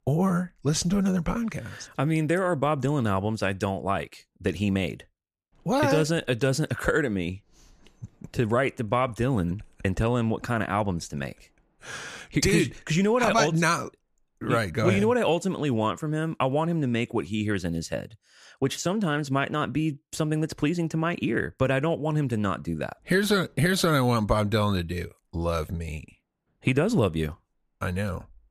or listen to another podcast. I mean, there are Bob Dylan albums I don't like that he made. What? It doesn't. It doesn't occur to me to write to Bob Dylan and tell him what kind of albums to make, dude. Because you know what? I would not. Right. Go well, ahead. you know what I ultimately want from him? I want him to make what he hears in his head, which sometimes might not be something that's pleasing to my ear, but I don't want him to not do that. Here's a here's what I want Bob Dylan to do. Love me. He does love you. I know.